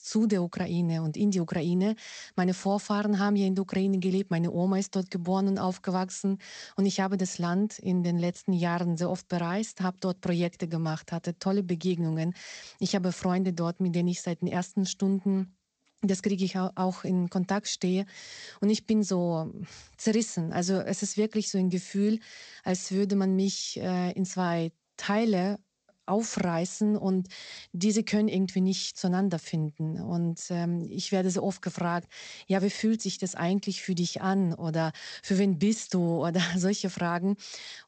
zu der Ukraine und in die Ukraine. Meine Vorfahren haben ja in der Ukraine gelebt, meine Oma ist dort geboren und aufgewachsen und ich habe das Land in den letzten Jahren sehr oft bereist, habe dort Projekte gemacht, hatte tolle Begegnungen. Ich habe Freunde dort, mit denen ich seit den ersten Stunden, das kriege ich auch in Kontakt stehe und ich bin so zerrissen. Also es ist wirklich so ein Gefühl, als würde man mich in zwei Teile aufreißen und diese können irgendwie nicht zueinander finden. Und ähm, ich werde so oft gefragt, ja, wie fühlt sich das eigentlich für dich an oder für wen bist du oder solche Fragen.